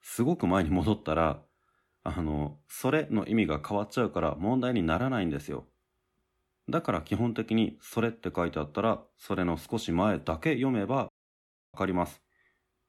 すごく前に戻ったら、あの、それの意味が変わっちゃうから問題にならないんですよ。だから基本的にそれって書いてあったら、それの少し前だけ読めばかります